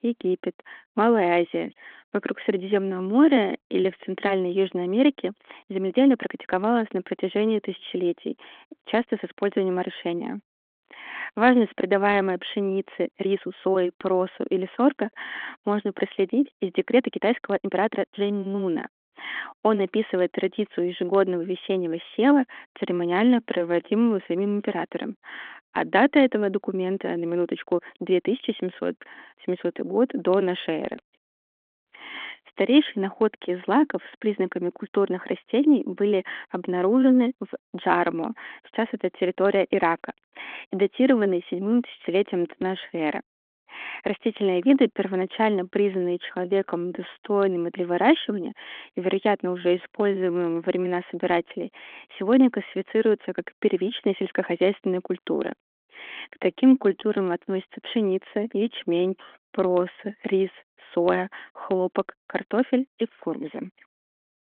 Египет, Малайзия, вокруг Средиземного моря или в Центральной Южной Америке земледельно практиковалось на протяжении тысячелетий, часто с использованием орешения. Важность придаваемой пшеницы, рису, сои, просу или сорга можно проследить из декрета китайского императора Джейнуна. Он описывает традицию ежегодного весеннего сева церемониально проводимого самим императором. А дата этого документа, на минуточку, 2700 год до нашей эры. Старейшие находки злаков с признаками культурных растений были обнаружены в Джармо, сейчас это территория Ирака, и датированы седьмым тысячелетием до нашей э. Растительные виды, первоначально признанные человеком достойными для выращивания и, вероятно, уже используемыми во времена собирателей, сегодня классифицируются как первичные сельскохозяйственные культуры. К таким культурам относятся пшеница, ячмень, просы, рис, соя, хлопок, картофель и кукурузы.